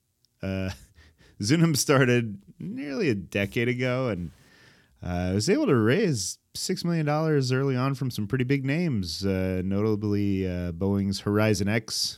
zunum started nearly a decade ago and i uh, was able to raise $6 million early on from some pretty big names uh, notably uh, boeing's horizon x